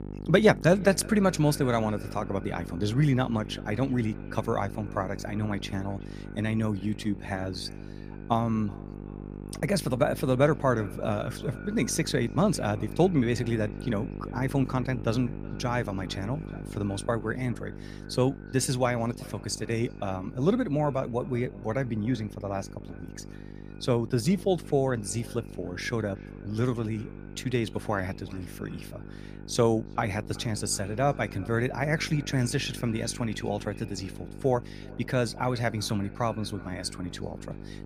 but yeah, that, that's pretty much mostly what I wanted to talk about the iPhone. There's really not much. I don't really cover iPhone products. I know my channel, and I know YouTube has, um I guess for the for the better part of uh, I think six or eight months, uh, they've told me basically that you know iPhone content doesn't drive on my channel for the most part. We're Android, so this is why I wanted to focus today um, a little bit more about what we what I've been using for the last couple of weeks. So the Z Fold Four and the Z Flip Four showed up literally two days before i had to leave for ifa so i had the chance to set it up i converted i actually transitioned from the s22 ultra to the z fold 4 because i was having so many problems with my s22 ultra